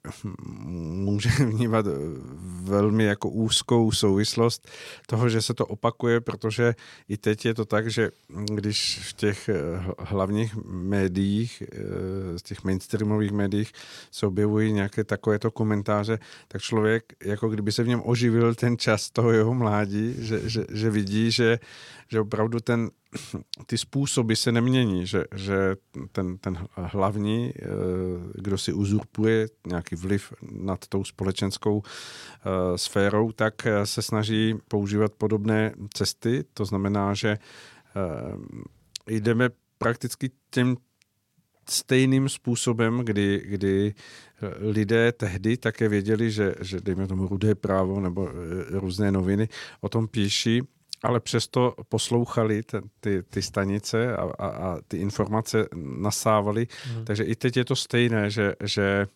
může vnímat velmi jako úzkou souvislost toho, že se to opakuje, protože i teď je to tak, že když v těch hlavních médiích, z těch mainstreamových médiích se objevují nějaké takovéto komentáře, tak člověk, jako kdyby se v něm oživil ten čas toho jeho mládí, že, že, že vidí, že, že opravdu ten ty způsoby se nemění, že, že ten, ten hlavní, kdo si uzurpuje nějaký vliv nad tou společenskou sférou, tak se snaží používat podobné cesty. To znamená, že jdeme prakticky tím stejným způsobem, kdy, kdy lidé tehdy také věděli, že, že, dejme tomu, Rudé právo nebo různé noviny o tom píší ale přesto poslouchali t, ty, ty stanice a, a, a ty informace nasávali. Hmm. Takže i teď je to stejné, že, že